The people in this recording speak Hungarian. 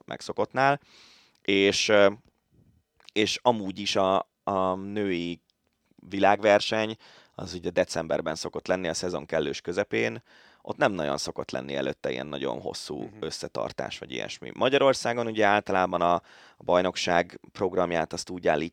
megszokottnál. És, és amúgy is a, a női világverseny az ugye decemberben szokott lenni, a szezon kellős közepén ott nem nagyon szokott lenni előtte ilyen nagyon hosszú uh-huh. összetartás vagy ilyesmi. Magyarországon ugye általában a bajnokság programját azt úgy